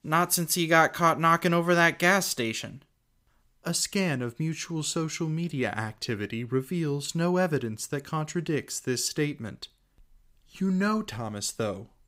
Not since he got caught knocking over that gas station. A scan of mutual social media activity reveals no evidence that contradicts this statement. You know Thomas, though.